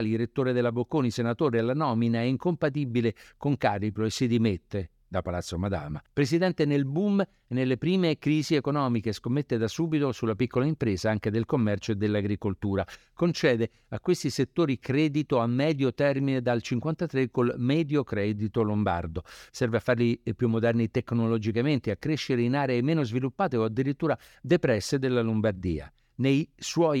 il rettore della Bocconi, il senatore, alla nomina è incompatibile con Cariplo e si dimette da Palazzo Madama. Presidente nel boom e nelle prime crisi economiche scommette da subito sulla piccola impresa anche del commercio e dell'agricoltura. Concede a questi settori credito a medio termine dal 1953 col Medio Credito Lombardo. Serve a farli più moderni tecnologicamente, a crescere in aree meno sviluppate o addirittura depresse della Lombardia. Nei suoi